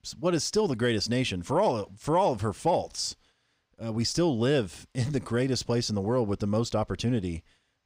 what is still the greatest nation. For all for all of her faults, uh, we still live in the greatest place in the world with the most opportunity.